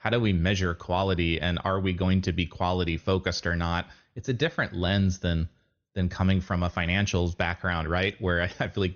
how do we measure quality and are we going to be quality focused or not? It's a different lens than, than coming from a financials background, right? Where I feel